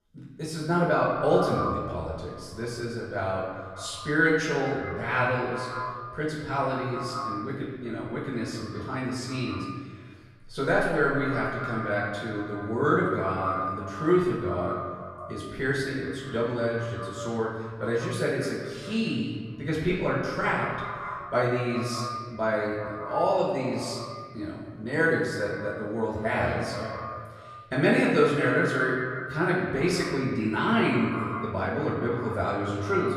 this is not about ultimately politics, this is about spiritual battles principalities and wicked, you know, wickedness and behind the scenes. So that's where we have to come back to the word of God and the truth of God is piercing, it's double-edged, it's a sword, but as you said it's a key because people are trapped by these by all of these, you know, narratives that that the world has. Right. right. And many of those narratives are kind of basically denying the Bible or biblical values and truths.